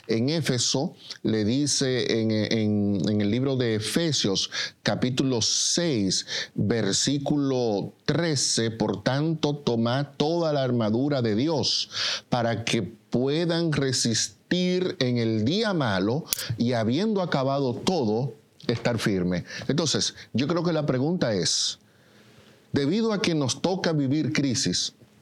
en Éfeso, le dice en, en, en el libro de Efesios capítulo 6 versículo 13, por tanto toma toda la armadura de Dios para que puedan resistir en el día malo y habiendo acabado todo estar firme. Entonces yo creo que la pregunta es, debido a que nos toca vivir crisis,